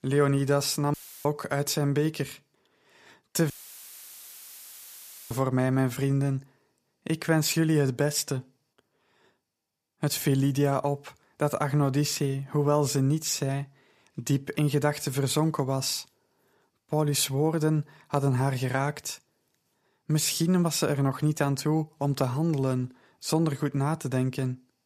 Leonidas nam slok uit zijn beker. Te leven voor mij, mijn vrienden. Ik wens jullie het beste. Het viel Lydia op. Dat Agnodice, hoewel ze niets zei, diep in gedachten verzonken was. Polly's woorden hadden haar geraakt. Misschien was ze er nog niet aan toe om te handelen zonder goed na te denken.